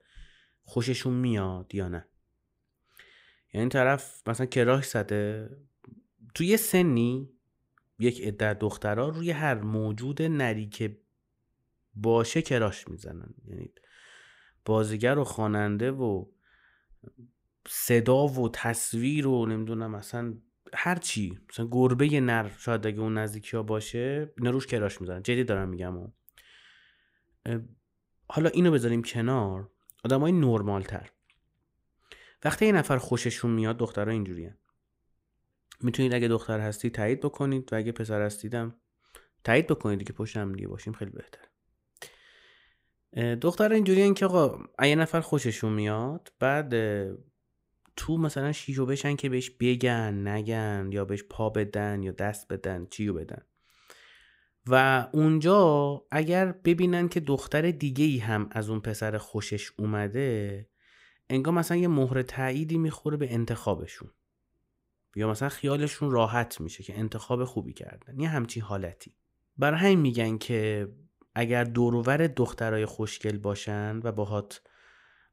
خوششون میاد یا نه یعنی طرف مثلا کراش زده تو یه سنی یک عده دخترها روی هر موجود نری که باشه کراش میزنن یعنی بازیگر و خواننده و صدا و تصویر و نمیدونم مثلا هر چی مثلا گربه نر شاید اگه اون نزدیکی ها باشه نروش کراش میزنن جدی دارم میگم و. حالا اینو بذاریم کنار آدم های نرمال تر وقتی این نفر خوششون میاد دخترها اینجوری هست میتونید اگه دختر هستی تایید بکنید و اگه پسر هستیدم تایید بکنید که پشت دیگه باشیم خیلی بهتر دختر اینجوری هست که اگه نفر خوششون میاد بعد تو مثلا شیشو بشن که بهش بگن نگن یا بهش پا بدن یا دست بدن چیو بدن و اونجا اگر ببینن که دختر دیگه ای هم از اون پسر خوشش اومده انگام مثلا یه مهر تعییدی میخوره به انتخابشون یا مثلا خیالشون راحت میشه که انتخاب خوبی کردن یه همچین حالتی برای همین میگن که اگر دورور دخترهای خوشگل باشن و با